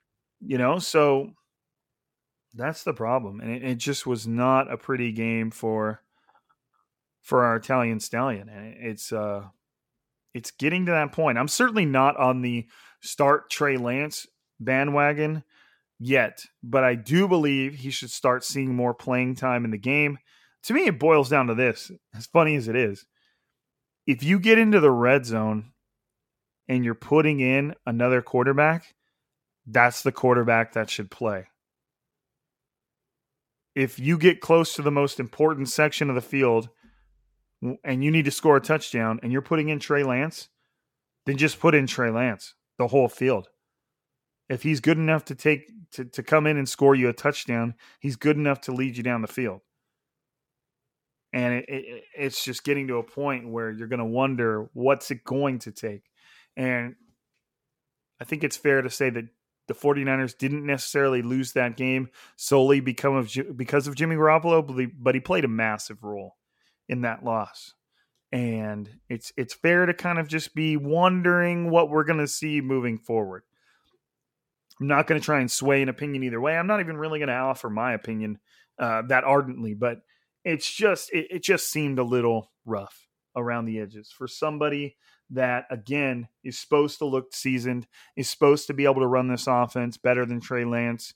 You know, so that's the problem. And it, it just was not a pretty game for for our Italian stallion. And it's uh it's getting to that point. I'm certainly not on the Start Trey Lance bandwagon yet, but I do believe he should start seeing more playing time in the game. To me, it boils down to this as funny as it is if you get into the red zone and you're putting in another quarterback, that's the quarterback that should play. If you get close to the most important section of the field and you need to score a touchdown and you're putting in Trey Lance, then just put in Trey Lance. The whole field if he's good enough to take to, to come in and score you a touchdown he's good enough to lead you down the field and it, it, it's just getting to a point where you're going to wonder what's it going to take and i think it's fair to say that the 49ers didn't necessarily lose that game solely because of because of jimmy garoppolo but he played a massive role in that loss and it's it's fair to kind of just be wondering what we're gonna see moving forward. I'm not gonna try and sway an opinion either way. I'm not even really gonna offer my opinion uh, that ardently, but it's just it, it just seemed a little rough around the edges for somebody that again is supposed to look seasoned is supposed to be able to run this offense better than trey lance